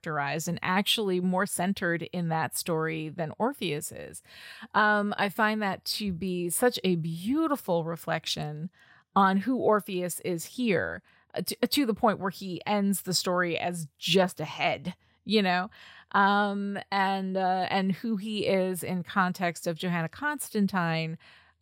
and actually more centered in that story than Orpheus is, um, I find that to be such a beautiful reflection. On who Orpheus is here, uh, to the point where he ends the story as just a head, you know, Um, and uh, and who he is in context of Johanna Constantine.